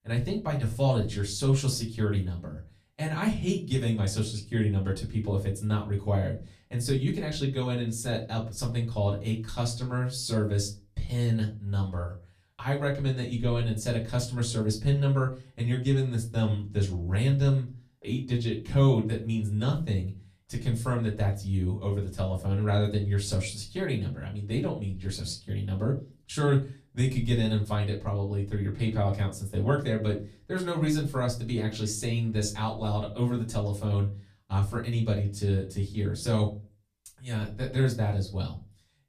And I think by default it's your social security number. And I hate giving my social security number to people if it's not required. And so you can actually go in and set up something called a customer service PIN number. I recommend that you go in and set a customer service PIN number, and you're giving this them this random eight-digit code that means nothing to confirm that that's you over the telephone, rather than your social security number. I mean, they don't need your social security number. Sure they could get in and find it probably through your paypal account since they work there but there's no reason for us to be actually saying this out loud over the telephone uh, for anybody to to hear so yeah th- there's that as well